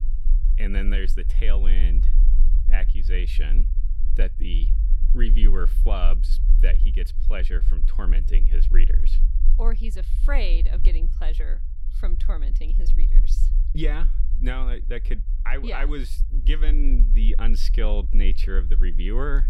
And then there's the tail end accusation that the reviewer flubs that he gets pleasure from tormenting his readers. Or he's afraid of getting pleasure from tormenting his readers. Yeah. No, that could. I, yeah. I was given the unskilled nature of the reviewer.